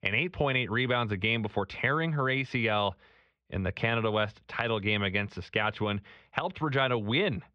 and 8.8 rebounds a game before tearing her ACL in the Canada West title game against Saskatchewan. Helped Regina win